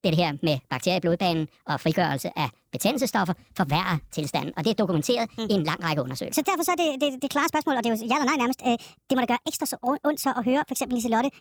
det her med bakterier i blodbanen og frigørelse af betændelsestoffer for hver tilstand, og det er dokumenteret mm. i en lang række undersøgelser. Så derfor så er det, det, det, klare spørgsmål, og det er jo ja eller nej nærmest, øh, det må da gøre ekstra så ondt så at høre for eksempel Lise Lotte